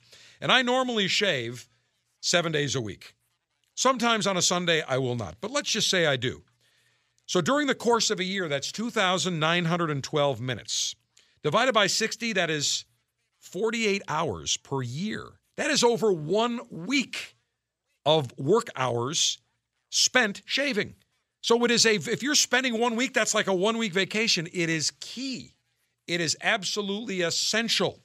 And I normally shave 7 days a week. Sometimes on a Sunday I will not, but let's just say I do. So during the course of a year that's 2912 minutes. Divided by 60 that is 48 hours per year. That is over 1 week of work hours spent shaving. So it is a if you're spending 1 week that's like a 1 week vacation, it is key. It is absolutely essential